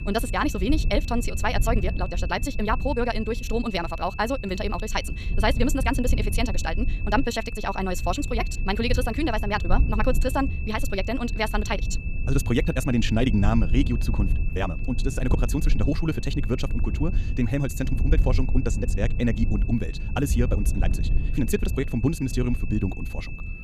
Und das ist gar nicht so wenig. Elf Tonnen CO2 erzeugen wir, laut der Stadt Leipzig, im Jahr pro Bürgerin durch Strom- und Wärmeverbrauch. Also im Winter eben auch durchs Heizen. Das heißt, wir müssen das Ganze ein bisschen effizienter gestalten. Und damit beschäftigt sich auch ein neues Forschungsprojekt. Mein Kollege Tristan Kühn, der weiß da mehr drüber. Nochmal kurz, Tristan, wie heißt das Projekt denn und wer ist daran beteiligt? Also das Projekt hat erstmal den schneidigen Namen Regio Zukunft Wärme. Und das ist eine Kooperation zwischen der Hochschule für Technik, Wirtschaft und Kultur, dem Helmholtz-Zentrum für Umweltforschung und das Netzwerk Energie und Umwelt. Alles hier bei uns in Leipzig. Finanziert wird das Projekt vom Bundesministerium für Bildung und Forschung.